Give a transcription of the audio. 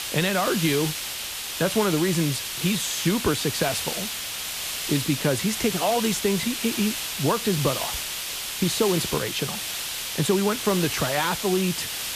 And I'd argue that's one of the reasons he's super successful is because he's taken all these things, he, he worked his butt off. he's so inspirational. and so he went from the triathlete